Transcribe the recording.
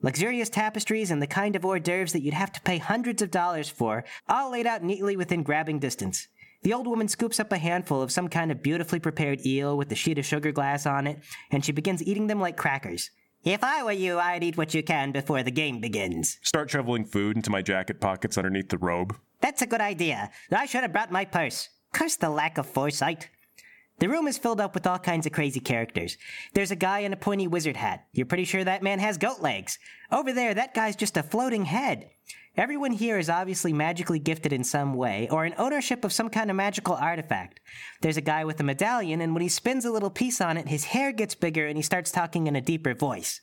luxurious tapestries and the kind of hors d'oeuvres that you'd have to pay hundreds of dollars for all laid out neatly within grabbing distance the old woman scoops up a handful of some kind of beautifully prepared eel with a sheet of sugar glass on it, and she begins eating them like crackers. If I were you, I'd eat what you can before the game begins. Start shoveling food into my jacket pockets underneath the robe. That's a good idea. I should have brought my purse. Curse the lack of foresight. The room is filled up with all kinds of crazy characters. There's a guy in a pointy wizard hat. You're pretty sure that man has goat legs. Over there, that guy's just a floating head. Everyone here is obviously magically gifted in some way, or in ownership of some kind of magical artifact. There's a guy with a medallion, and when he spins a little piece on it, his hair gets bigger and he starts talking in a deeper voice.